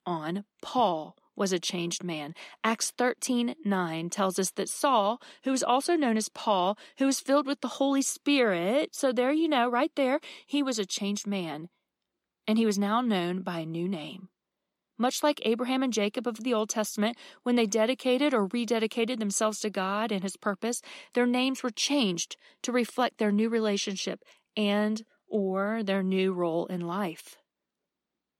on, Paul was a changed man Acts thirteen nine tells us that Saul, who was also known as Paul, who was filled with the Holy Spirit, so there you know right there, he was a changed man, and he was now known by a new name, much like Abraham and Jacob of the Old Testament, when they dedicated or rededicated themselves to God and his purpose, their names were changed to reflect their new relationship and or their new role in life